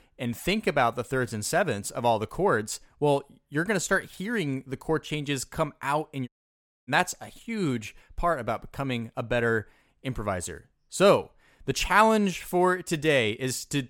and think about the thirds and sevenths of all the chords, well, you're going to start hearing the chord changes come out in your And that's a huge part about becoming a better improviser. So, the challenge for today is to